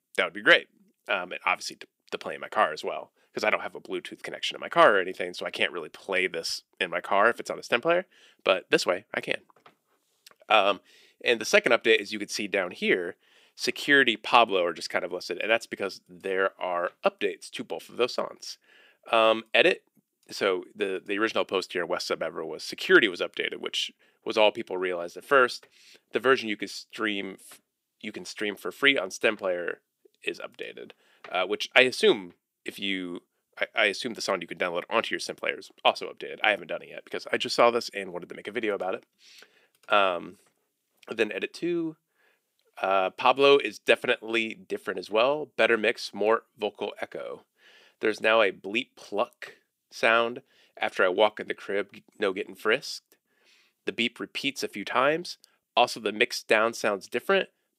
that would be great. Um, and obviously to, to play in my car as well, because I don't have a Bluetooth connection in my car or anything, so I can't really play this in my car if it's on a stem player. But this way, I can. Um, and the second update, is you can see down here. Security Pablo are just kind of listed, and that's because there are updates to both of those songs. Um edit, so the the original post here, in West Sub Ever was security was updated, which was all people realized at first. The version you can stream you can stream for free on STEM player is updated. Uh which I assume if you I, I assume the song you can download onto your STEM player is also updated. I haven't done it yet because I just saw this and wanted to make a video about it. Um then edit two. Uh, Pablo is definitely different as well, better mix, more vocal echo. There's now a bleep pluck sound after I walk in the crib, no getting frisked. The beep repeats a few times. Also the mix down sounds different,